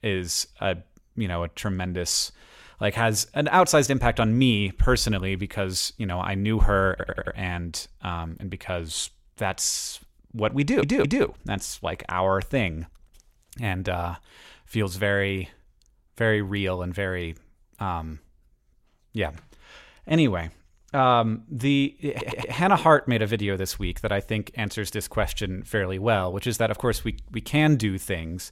is a you know, a tremendous, like, has an outsized impact on me personally because you know I knew her, and um, and because that's what we do. That's like our thing, and uh, feels very, very real and very, um, yeah. Anyway, um, the Hannah Hart made a video this week that I think answers this question fairly well, which is that of course we we can do things.